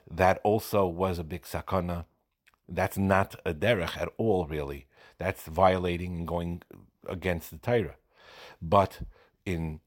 that also was a big sakana. That's not a derech at all, really. That's violating and going against the Torah. But in